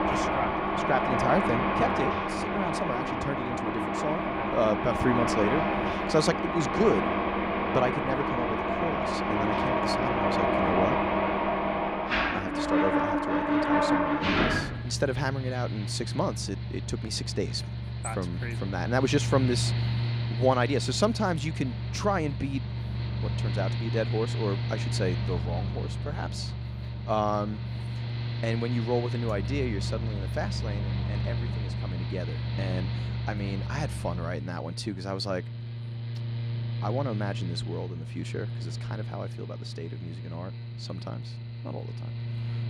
Just scrapped it. Scrapped the entire thing, kept it. It's sitting around somewhere. I actually turned it into a different song Okay. Uh, about three months later. Because nice. I was like, it was good, but I could never come up with a chorus. And then I came up with this line and I was like, you know what? I have to start over. I have to write the entire song around this. Instead of hammering it out in six months, it, it took me six days That's from, crazy. from that. And that was just from this one idea. So sometimes you can try and beat what turns out to be a dead horse, or I should say, the wrong horse, perhaps. Um, and when you roll with a new idea, you're suddenly in the fast lane and, and everything is coming together. And I mean, I had fun writing that one too, because I was like, I want to imagine this world in the future, because it's kind of how I feel about the state of music and art sometimes. Not all the time,